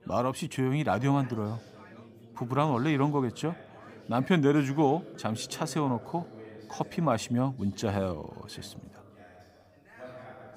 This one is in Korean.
말 없이 조용히 라디오만 들어요. 부부란 원래 이런 거겠죠? 남편 내려주고 잠시 차 세워놓고 커피 마시며 문자하셨습니다.